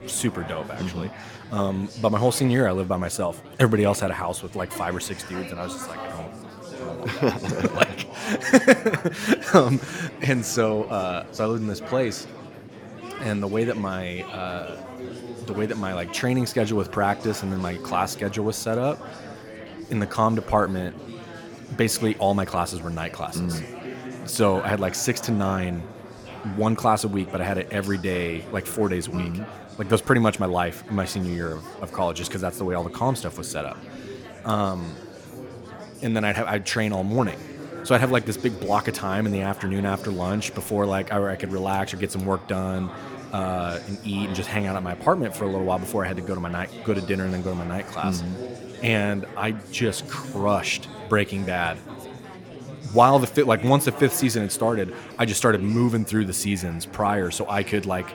super dope actually. Mm-hmm. Um, but my whole senior year I lived by myself. Everybody else had a house with like five or six dudes. And I was just like, I don't, I don't want that. like, um, and so, uh, so I lived in this place and the way that my, uh, the way that my like training schedule with practice and then my class schedule was set up in the COM department, basically all my classes were night classes. Mm. So I had like six to nine one class a week, but I had it every day, like four days a week. Mm-hmm. Like that was pretty much my life in my senior year of, of college, just because that's the way all the calm stuff was set up. Um and then I'd have I'd train all morning. So I'd have like this big block of time in the afternoon after lunch before like I, I could relax or get some work done. Uh, and eat and just hang out at my apartment for a little while before I had to go to my night, go to dinner and then go to my night class. Mm-hmm. And I just crushed Breaking Bad. While the fit, like once the fifth season had started, I just started moving through the seasons prior so I could like